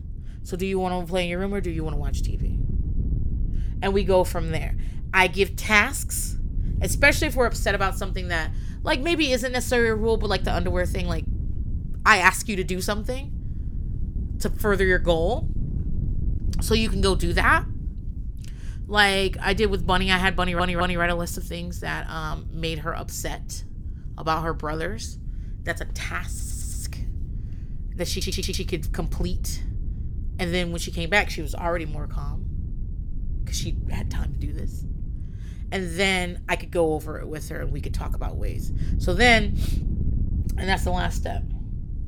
so do you want to play in your room or do you want to watch tv and we go from there. I give tasks, especially if we're upset about something that, like, maybe isn't necessarily a rule, but like the underwear thing, like, I ask you to do something to further your goal. So you can go do that. Like I did with Bunny, I had Bunny write a list of things that um, made her upset about her brothers. That's a task that she could complete. And then when she came back, she was already more calm because she had time to do this. And then I could go over it with her, and we could talk about ways. So then, and that's the last step.